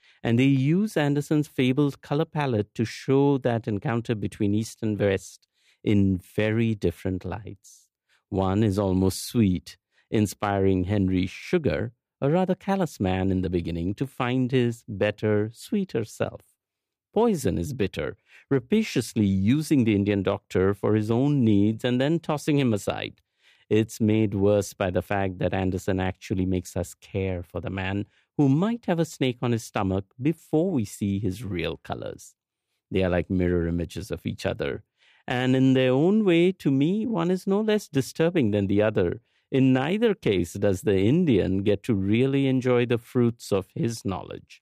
and they use Anderson's fable's color palette to show that encounter between East and West in very different lights. One is almost sweet, inspiring Henry Sugar. A rather callous man in the beginning to find his better, sweeter self. Poison is bitter, rapaciously using the Indian doctor for his own needs and then tossing him aside. It's made worse by the fact that Anderson actually makes us care for the man who might have a snake on his stomach before we see his real colors. They are like mirror images of each other, and in their own way, to me, one is no less disturbing than the other. In neither case does the Indian get to really enjoy the fruits of his knowledge.